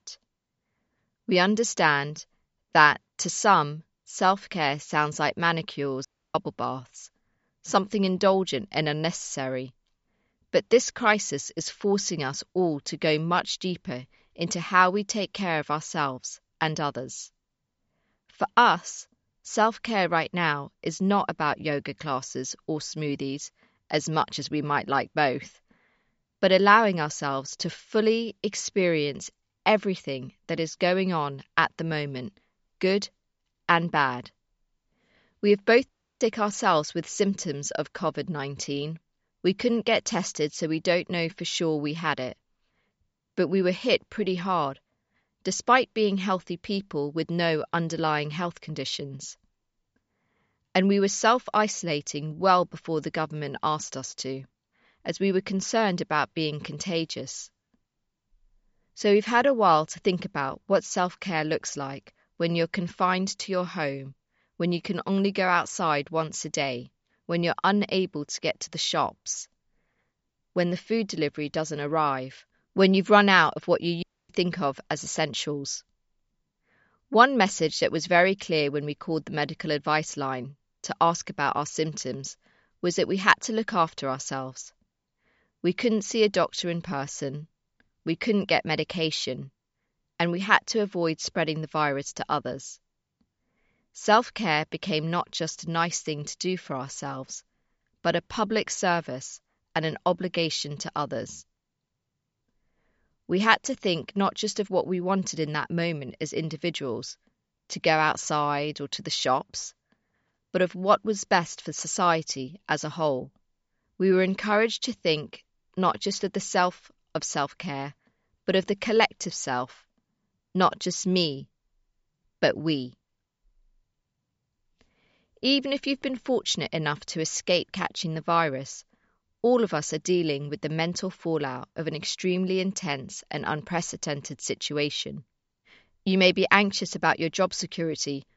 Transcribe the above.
We understand that, to some, self care sounds like manicures bubble baths, something indulgent and unnecessary. But this crisis is forcing us all to go much deeper into how we take care of ourselves and others. For us, self care right now is not about yoga classes or smoothies, as much as we might like both, but allowing ourselves to fully experience everything that is going on at the moment, good and bad. We have both sick ourselves with symptoms of COVID 19. We couldn't get tested, so we don't know for sure we had it. But we were hit pretty hard. Despite being healthy people with no underlying health conditions. And we were self isolating well before the government asked us to, as we were concerned about being contagious. So we've had a while to think about what self care looks like when you're confined to your home, when you can only go outside once a day, when you're unable to get to the shops, when the food delivery doesn't arrive. When you've run out of what you used think of as essentials. One message that was very clear when we called the medical advice line to ask about our symptoms was that we had to look after ourselves. We couldn't see a doctor in person, we couldn't get medication, and we had to avoid spreading the virus to others. Self care became not just a nice thing to do for ourselves, but a public service and an obligation to others. We had to think not just of what we wanted in that moment as individuals, to go outside or to the shops, but of what was best for society as a whole. We were encouraged to think not just of the self of self care, but of the collective self, not just me, but we. Even if you've been fortunate enough to escape catching the virus, all of us are dealing with the mental fallout of an extremely intense and unprecedented situation. You may be anxious about your job security